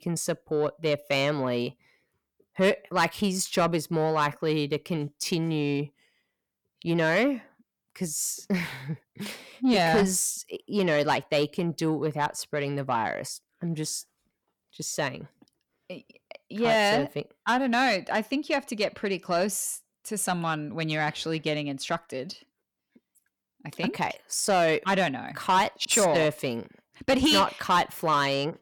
can support their family her like his job is more likely to continue you know because yeah because you know like they can do it without spreading the virus I'm just just saying yeah kite I don't know I think you have to get pretty close to someone when you're actually getting instructed I think okay so I don't know kite sure. surfing. But he's not kite flying.